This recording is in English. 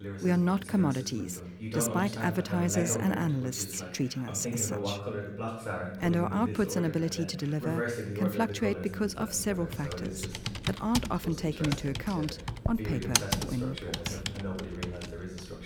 We are not commodities, despite advertisers and analysts treating us as such. And our outputs and ability to deliver can fluctuate because of several factors that aren't often taken into account on paper or in reports.